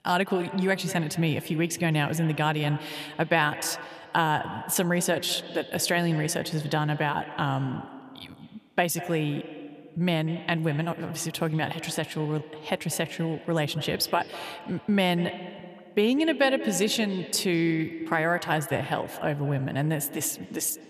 article. You actually sent it to me a few weeks ago now. It was in the Guardian about uh, some research that Australian researchers have done about um, basically men and women obviously talking about heterosexual heterosexual relationships but men being in a better position to prioritize their health over women and there's this this